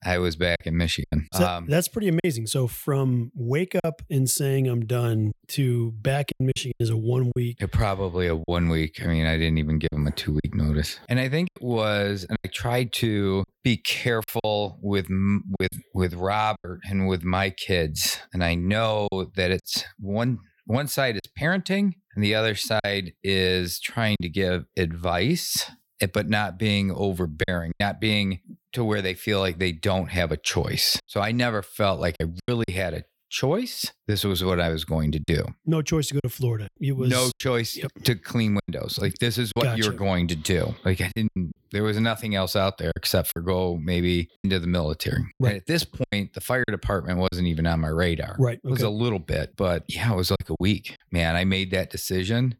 i was back in michigan that, um, that's pretty amazing so from wake up and saying i'm done to back in michigan is a one week probably a one week i mean i didn't even give him a two week notice and i think it was and i tried to be careful with with with robert and with my kids and i know that it's one one side is parenting and the other side is trying to give advice it, but not being overbearing not being to where they feel like they don't have a choice so i never felt like i really had a choice this was what i was going to do no choice to go to florida it was no choice yep. to clean windows like this is what gotcha. you're going to do like i didn't there was nothing else out there except for go maybe into the military right and at this point the fire department wasn't even on my radar Right. Okay. it was a little bit but yeah it was like a week man i made that decision